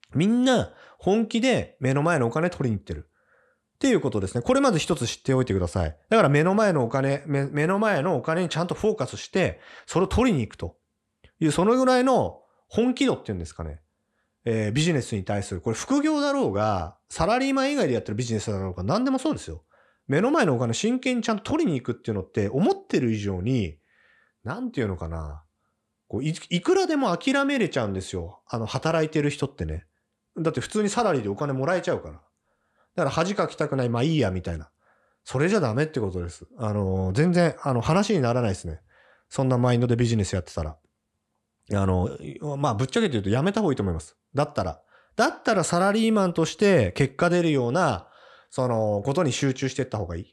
みんな本気で目の前のお金取りに行ってる。っていうことですね。これまず一つ知っておいてください。だから目の前のお金、目、目の前のお金にちゃんとフォーカスして、それを取りに行くと。いう、そのぐらいの本気度っていうんですかね。えー、ビジネスに対する。これ副業だろうが、サラリーマン以外でやってるビジネスだろうが、なんでもそうですよ。目の前のお金真剣にちゃんと取りに行くっていうのって、思ってる以上に、なんていうのかな。こう、い,いくらでも諦めれちゃうんですよ。あの、働いてる人ってね。だって普通にサラリーでお金もらえちゃうから。だから恥かきたくない、まあいいや、みたいな。それじゃダメってことです。あのー、全然、あの、話にならないですね。そんなマインドでビジネスやってたら。あのー、まあ、ぶっちゃけて言うとやめた方がいいと思います。だったら。だったらサラリーマンとして結果出るような、その、ことに集中していった方がいい